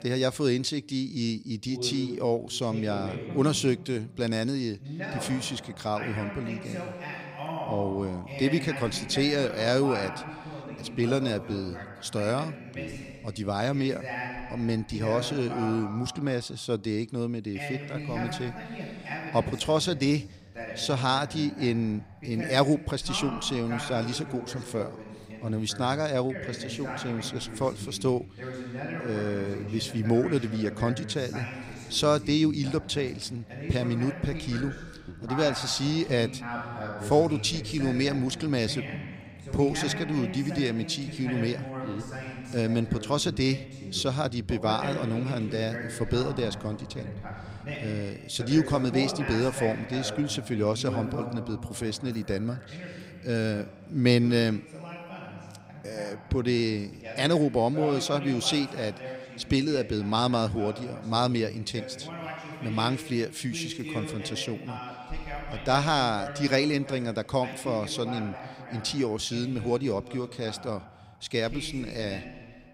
det har jeg fået indsigt i, i, i de 10 år, som jeg undersøgte, blandt andet i de fysiske krav i humpel Og øh, det vi kan konstatere er jo, at, at spillerne er blevet større, mm. og de vejer mere, og, men de har også øget muskelmasse, så det er ikke noget med det fedt, der er kommet til. Og på trods af det, så har de en, en ARO-præstationsevne, som er lige så god som før og når vi snakker præstation så skal folk forstå, øh, hvis vi måler det via konditalet, så er det jo ildoptagelsen per minut, per kilo. Mm-hmm. Og det vil altså sige, at får du 10 kilo mere muskelmasse på, så skal du dividere med 10 kilo mere. Mm-hmm. Uh, men på trods af det, så har de bevaret, og nogle har endda forbedret deres kondital. Uh, så de er jo kommet væsentligt bedre form, det er skyld selvfølgelig også, at håndbolden er blevet professionel i Danmark. Uh, men... Uh, Uh, på det anerobre område, så har vi jo set, at spillet er blevet meget, meget hurtigere, meget mere intenst, med mange flere fysiske konfrontationer. Og der har de regelændringer, der kom for sådan en, en 10 år siden, med hurtige opgiverkast og skærpelsen af,